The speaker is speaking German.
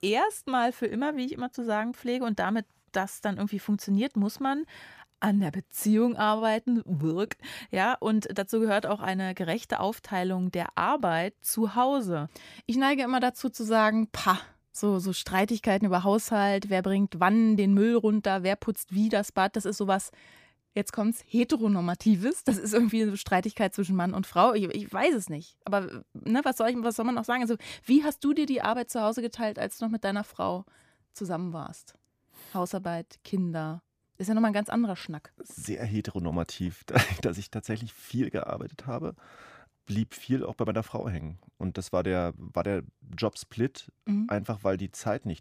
erstmal für immer, wie ich immer zu sagen, pflege. Und damit das dann irgendwie funktioniert, muss man an der Beziehung arbeiten. Wirk. Ja, und dazu gehört auch eine gerechte Aufteilung der Arbeit zu Hause. Ich neige immer dazu zu sagen, pa, so, so Streitigkeiten über Haushalt, wer bringt wann den Müll runter, wer putzt wie das Bad. Das ist sowas. Jetzt kommt es heteronormatives, das ist irgendwie eine Streitigkeit zwischen Mann und Frau. Ich, ich weiß es nicht, aber ne, was, soll ich, was soll man noch sagen? Also, wie hast du dir die Arbeit zu Hause geteilt, als du noch mit deiner Frau zusammen warst? Hausarbeit, Kinder, ist ja nochmal ein ganz anderer Schnack. Sehr heteronormativ, dass ich tatsächlich viel gearbeitet habe, blieb viel auch bei meiner Frau hängen. Und das war der, war der Jobsplit, mhm. einfach weil die Zeit